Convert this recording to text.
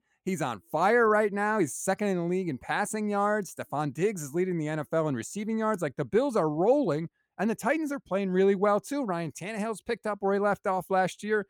he's on fire right now he's second in the league in passing yards stefan diggs is leading the nfl in receiving yards like the bills are rolling and the Titans are playing really well too. Ryan Tannehill's picked up where he left off last year.